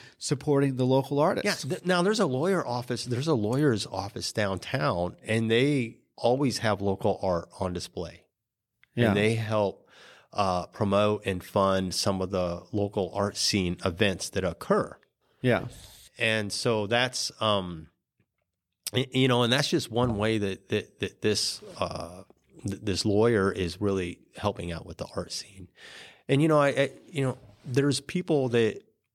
supporting the local artist yeah. Th- now there's a lawyer office there's a lawyer's office downtown and they Always have local art on display, yeah. and they help uh, promote and fund some of the local art scene events that occur. Yeah, and so that's um, you know, and that's just one way that that, that this uh, this lawyer is really helping out with the art scene. And you know, I, I you know, there's people that